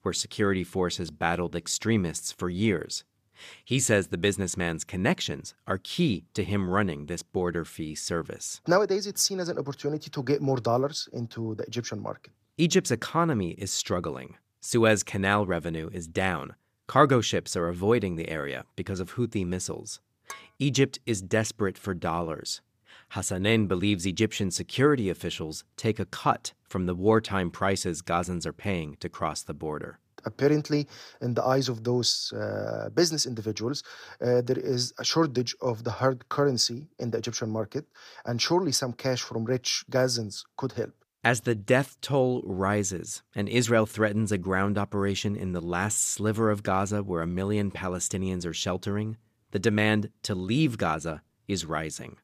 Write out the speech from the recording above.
where security forces battled extremists for years. He says the businessman's connections are key to him running this border fee service. Nowadays, it's seen as an opportunity to get more dollars into the Egyptian market. Egypt's economy is struggling. Suez Canal revenue is down. Cargo ships are avoiding the area because of Houthi missiles. Egypt is desperate for dollars. Hassanen believes Egyptian security officials take a cut from the wartime prices Gazans are paying to cross the border. Apparently, in the eyes of those uh, business individuals, uh, there is a shortage of the hard currency in the Egyptian market, and surely some cash from rich Gazans could help. As the death toll rises and Israel threatens a ground operation in the last sliver of Gaza where a million Palestinians are sheltering, the demand to leave Gaza is rising.